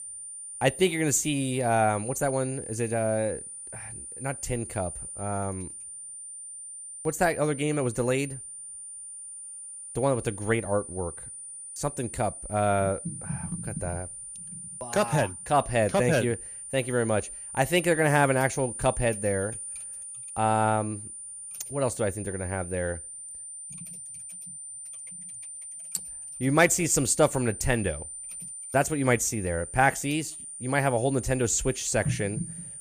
I think you're gonna see um, what's that one? Is it uh, not Tin Cup? Um, what's that other game that was delayed? The one with the great artwork, something Cup. Uh, oh, got that? Ah, cuphead. cuphead. Cuphead. Thank Head. you. Thank you very much. I think they're gonna have an actual Cuphead there. Um, what else do I think they're gonna have there? You might see some stuff from Nintendo. That's what you might see there. PAX East. You might have a whole Nintendo Switch section